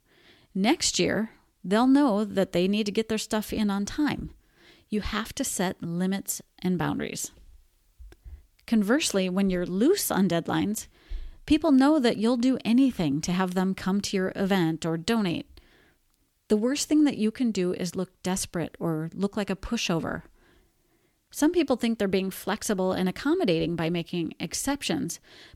Next year, they'll know that they need to get their stuff in on time. You have to set limits and boundaries. Conversely, when you're loose on deadlines, people know that you'll do anything to have them come to your event or donate. The worst thing that you can do is look desperate or look like a pushover. Some people think they're being flexible and accommodating by making exceptions,